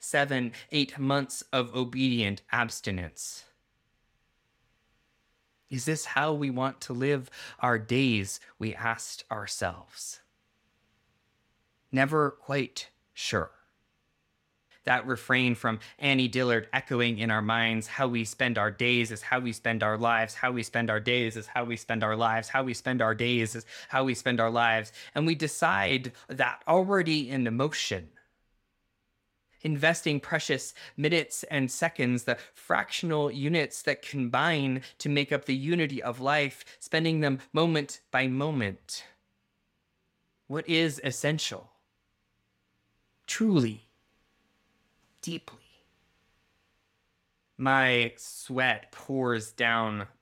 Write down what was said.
seven, eight months of obedient abstinence. Is this how we want to live our days? We asked ourselves. Never quite sure. That refrain from Annie Dillard echoing in our minds how we spend our days is how we spend our lives, how we spend our days is how we spend our lives, how we spend our days is how we spend our lives. And we decide that already in emotion, investing precious minutes and seconds, the fractional units that combine to make up the unity of life, spending them moment by moment. What is essential? Truly deeply my sweat pours down